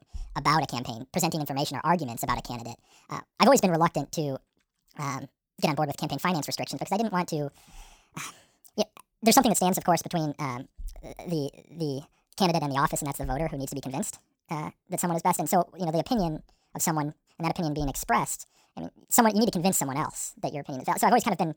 about a campaign, presenting information or arguments about a candidate. Uh, i've always been reluctant to um, get on board with campaign finance restrictions because i didn't want to uh, you know, there's something that stands of course between um, the, the candidate and the office and that's the voter who needs to be convinced uh, that someone is best and so you know the opinion of someone and that opinion being expressed i mean someone you need to convince someone else that your opinion. Is valid. So I've always kind of been